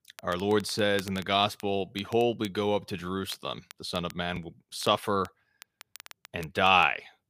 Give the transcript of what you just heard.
Our Lord says in the gospel, Behold, we go up to Jerusalem. The Son of Man will suffer and die.